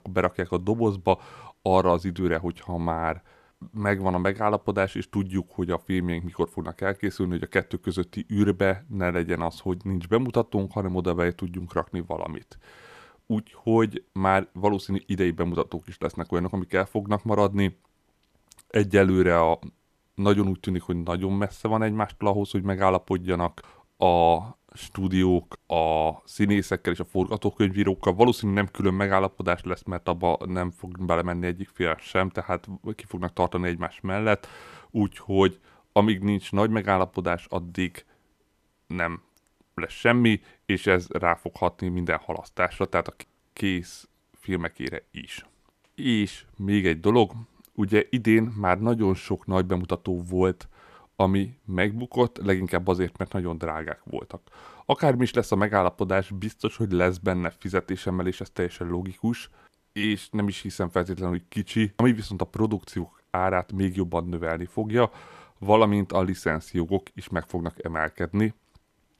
berakják a dobozba arra az időre, hogyha már megvan a megállapodás, és tudjuk, hogy a filmjeink mikor fognak elkészülni, hogy a kettő közötti űrbe ne legyen az, hogy nincs bemutatónk, hanem oda be tudjunk rakni valamit. Úgyhogy már valószínű idei bemutatók is lesznek olyanok, amik el fognak maradni. Egyelőre a... nagyon úgy tűnik, hogy nagyon messze van egymástól ahhoz, hogy megállapodjanak, a stúdiók a színészekkel és a forgatókönyvírókkal. Valószínűleg nem külön megállapodás lesz, mert abba nem fog belemenni egyik fél sem, tehát ki fognak tartani egymás mellett. Úgyhogy amíg nincs nagy megállapodás, addig nem lesz semmi, és ez rá fog hatni minden halasztásra, tehát a kész filmekére is. És még egy dolog, ugye idén már nagyon sok nagy bemutató volt ami megbukott, leginkább azért, mert nagyon drágák voltak. Akármi is lesz a megállapodás, biztos, hogy lesz benne fizetésemmel, és ez teljesen logikus, és nem is hiszem feltétlenül, hogy kicsi, ami viszont a produkciók árát még jobban növelni fogja, valamint a licencjogok is meg fognak emelkedni.